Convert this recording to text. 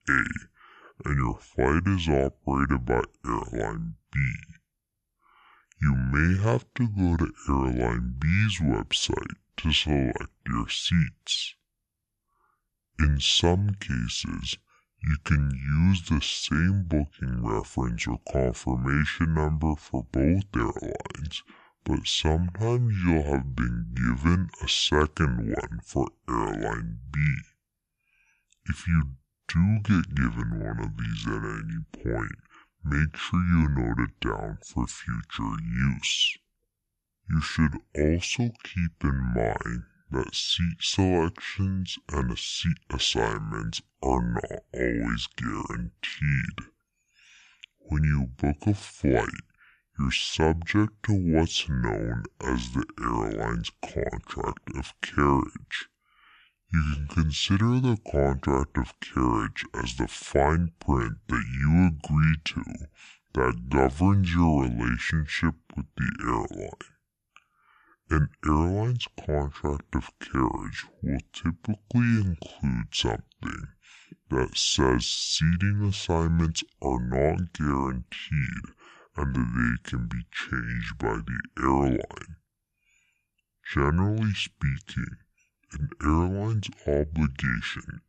A and your flight is operated by Airline B. You may have to go to Airline B's website to select your seats. In some cases, you can use the same booking reference or confirmation number for both airlines, but sometimes you'll have been given a second one for Airline B. If you do get given one of these at any point, make sure you note it down for future use. You should also keep in mind that seat selections and seat assignments are not always guaranteed. When you book a flight, you're subject to what's known as the airline's contract of carriage. You can consider the contract of carriage as the fine print that you agree to that governs your relationship with the airline. An airline's contract of carriage will typically include something that says seating assignments are not guaranteed and that they can be changed by the airline. Generally speaking, an airline's obligation